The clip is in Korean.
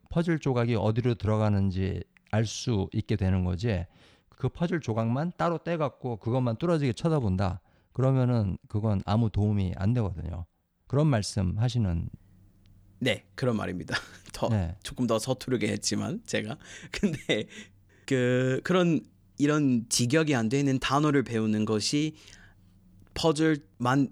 퍼즐 조각이 어디로 들어가는지 알수 있게 되는 거지. 그 퍼즐 조각만 따로 떼갖고 그것만 뚫어지게 쳐다본다. 그러면은 그건 아무 도움이 안 되거든요. 그런 말씀하시는? 네, 그런 말입니다. 더 네. 조금 더 서투르게 했지만 제가. 근데 그 그런 이런 직역이 안 되는 단어를 배우는 것이 퍼즐만